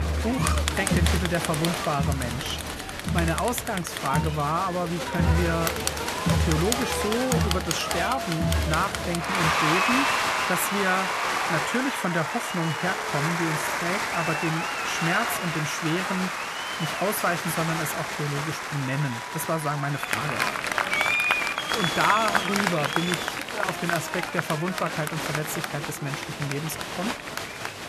Buch trägt den Titel Der verwundbare Mensch. Meine Ausgangsfrage war aber, wie können wir theologisch so über das Sterben nachdenken und reden, dass wir natürlich von der Hoffnung herkommen, die uns trägt, aber dem Schmerz und dem Schweren nicht ausweichen, sondern es auch theologisch benennen? Das war sozusagen meine Frage. Und darüber bin ich auf den Aspekt der Verwundbarkeit und Verletzlichkeit des menschlichen Lebens gekommen,